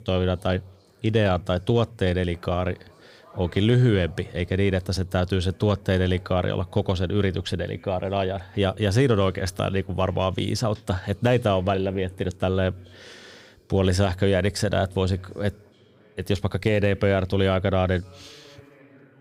tai Idea tai tuotteiden elikaari onkin lyhyempi, eikä niin, että se täytyy se tuotteiden elikaari olla koko sen yrityksen elikaaren ajan. Ja, ja siinä on oikeastaan niin varmaan viisautta, että näitä on välillä miettinyt tälleen puolisähköjääniksenä, että voisik, et, et jos vaikka GDPR tuli aikanaan, niin